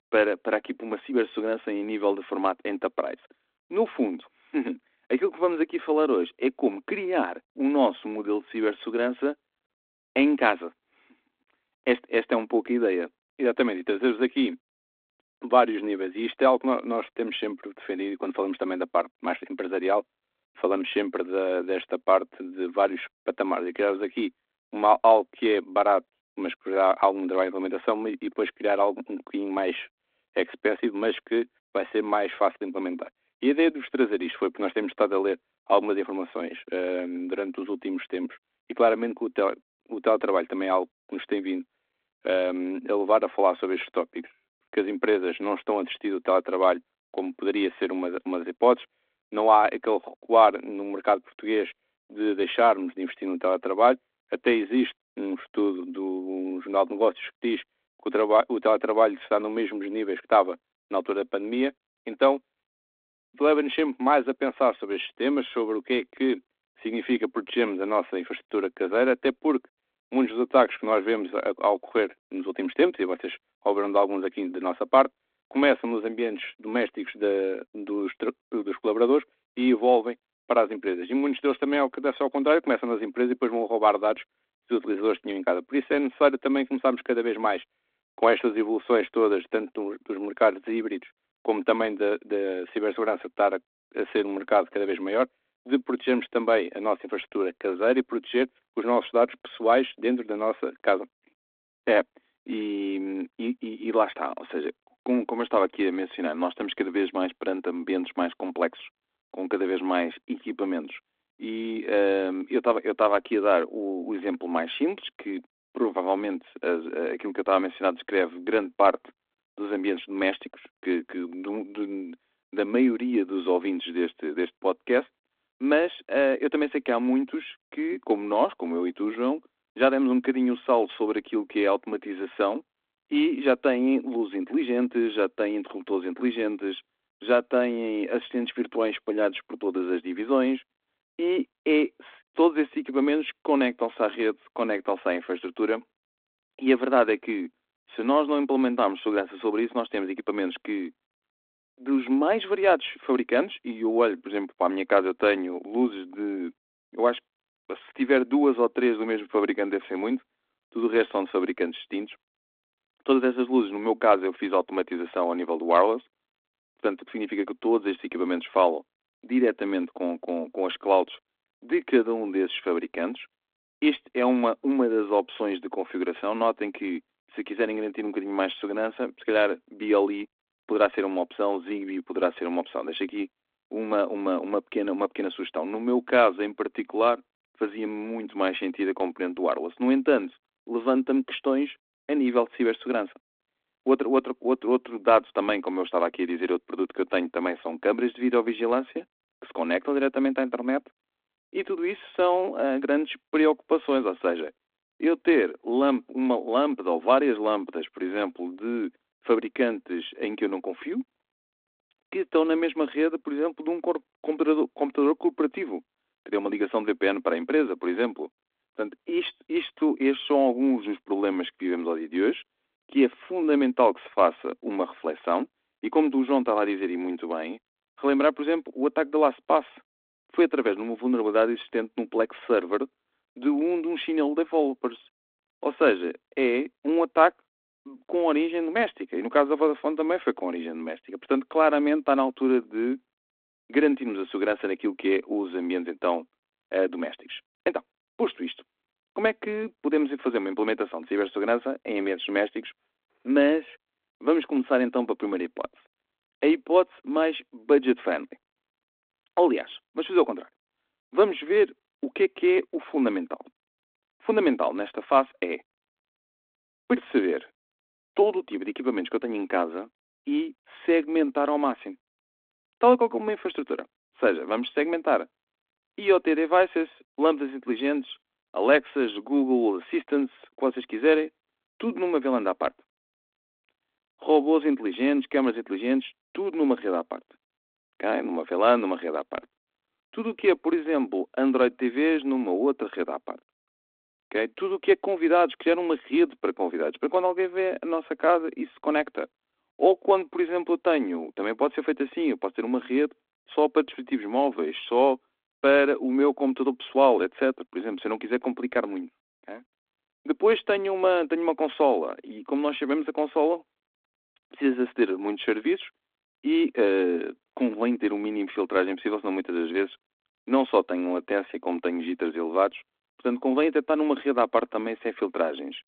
para, para aqui para uma cibersegurança em nível de formato enterprise. No fundo aquilo que vamos aqui falar hoje é como criar o nosso modelo de cibersegurança em casa. Este, esta é um pouco a ideia. Exatamente, e trazer-vos aqui vários níveis e isto é algo que nós temos sempre defendido e quando falamos também da parte mais empresarial falamos sempre de, desta parte de vários patamares e criar-vos aqui uma, algo que é barato mas que vos dá algum trabalho de implementação e depois criar algo um pouquinho mais é expensivo, mas que vai ser mais fácil de implementar. E a ideia de vos trazer isto foi porque nós temos estado a ler algumas informações um, durante os últimos tempos e claramente que o teletrabalho também é algo que nos tem vindo um, a levar a falar sobre estes tópicos. Porque as empresas não estão a assistir ao teletrabalho como poderia ser uma das hipóteses. Não há aquele recuar no mercado português de deixarmos de investir no teletrabalho. Até existe um estudo do Jornal de Negócios que diz o trabalho o teletrabalho está nos mesmos níveis que estava na altura da pandemia, então leva-nos sempre mais a pensar sobre estes temas, sobre o que é, que significa protegermos a nossa infraestrutura caseira, até porque muitos dos ataques que nós vemos a, a ocorrer nos últimos tempos, e vocês ouviram de alguns aqui da nossa parte, começam nos ambientes domésticos de- dos, tra- dos colaboradores e evolvem para as empresas. E muitos deles também é o que acontece ao contrário, começam nas empresas e depois vão roubar dados que os utilizadores tinham em casa. Por isso é necessário também começarmos cada vez mais. Com estas evoluções todas, tanto dos mercados de híbridos como também da cibersegurança, estar a ser um mercado cada vez maior, de protegermos também a nossa infraestrutura caseira e proteger os nossos dados pessoais dentro da nossa casa. É. E, e, e lá está. Ou seja, como eu estava aqui a mencionar, nós estamos cada vez mais perante ambientes mais complexos, com cada vez mais equipamentos. E hum, eu estava eu estava aqui a dar o, o exemplo mais simples que Provavelmente aquilo que eu estava a mencionar descreve grande parte dos ambientes domésticos, que, que, do, de, da maioria dos ouvintes deste, deste podcast, mas uh, eu também sei que há muitos que, como nós, como eu e tu, João, já demos um bocadinho o salto sobre aquilo que é automatização e já têm luzes inteligentes, já têm interruptores inteligentes, já têm assistentes virtuais espalhados por todas as divisões. E é todos esses equipamentos que conectam-se à rede, conectam-se à infraestrutura, e a verdade é que, se nós não implementarmos segurança sobre isso, nós temos equipamentos que, dos mais variados fabricantes, e eu olho, por exemplo, para a minha casa, eu tenho luzes de. Eu acho que se tiver duas ou três do mesmo fabricante, deve ser muito, tudo o resto são de fabricantes distintos. Todas essas luzes, no meu caso, eu fiz automatização ao nível do wireless, portanto, o que significa que todos estes equipamentos falam. Diretamente com, com, com as clouds de cada um desses fabricantes. este é uma, uma das opções de configuração. Notem que, se quiserem garantir um bocadinho mais de segurança, se calhar BLE poderá ser uma opção, Zigbee poderá ser uma opção. Deixo aqui uma, uma, uma, pequena, uma pequena sugestão. No meu caso, em particular, fazia muito mais sentido a componente do wireless. No entanto, levanta-me questões a nível de cibersegurança. Outro, outro, outro, outro dado também, como eu estava aqui a dizer, outro produto que eu tenho também são câmaras de videovigilância. Que se conectam diretamente à internet e tudo isso são ah, grandes preocupações. Ou seja, eu ter lamp- uma lâmpada ou várias lâmpadas, por exemplo, de fabricantes em que eu não confio, que estão na mesma rede, por exemplo, de um cor- computador-, computador corporativo, que dê uma ligação de VPN para a empresa, por exemplo. Portanto, isto, isto, estes são alguns dos problemas que vivemos ao dia de hoje, que é fundamental que se faça uma reflexão e, como o João estava a dizer, e muito bem. Para lembrar, por exemplo, o ataque da LastPass foi através de uma vulnerabilidade existente num Plex Server de um de um chinelo developers. Ou seja, é um ataque com origem doméstica e no caso da Vodafone também foi com origem doméstica. Portanto, claramente está na altura de garantirmos a segurança naquilo que é os ambientes então domésticos. Então, posto isto, como é que podemos fazer uma implementação de cibersegurança em ambientes domésticos? Mas vamos começar então pela primeira hipótese. A hipótese mais budget-friendly. Ou, aliás, vamos fazer o contrário. Vamos ver o que é que é o fundamental. O fundamental nesta fase é perceber todo o tipo de equipamentos que eu tenho em casa e segmentar ao máximo. Tal qual como uma infraestrutura. Ou seja, vamos segmentar IoT devices, lâmpadas inteligentes, Alexas, Google, Assistants, o que vocês quiserem, tudo numa velanda à parte. Robôs inteligentes, câmaras inteligentes. Tudo numa rede à parte. Okay? Numa VLAN, numa rede à parte. Tudo o que é, por exemplo, Android TVs, numa outra rede à parte. Okay? Tudo o que é convidados, criar uma rede para convidados, para quando alguém vê a nossa casa e se conecta. Ou quando, por exemplo, eu tenho, também pode ser feito assim, eu posso ter uma rede só para dispositivos móveis, só para o meu computador pessoal, etc. Por exemplo, se eu não quiser complicar muito. Okay? Depois tenho uma tenho uma consola e, como nós sabemos, a consola precisa aceder a muitos serviços. E uh, convém ter o um mínimo de filtragem possível, senão muitas das vezes não só tenho latência, como tenho jitters elevados. Portanto, convém até estar numa rede à parte também, sem é filtragens.